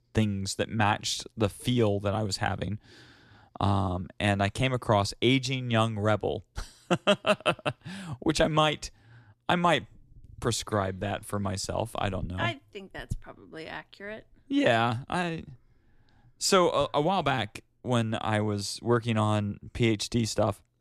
things that matched the feel that i was having um, and i came across aging young rebel which i might i might prescribe that for myself i don't know i think that's probably accurate yeah i so a, a while back when i was working on phd stuff